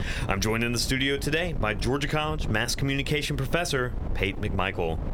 I'm joined in the studio today by Georgia College Mass Communication Professor Pate McMichael.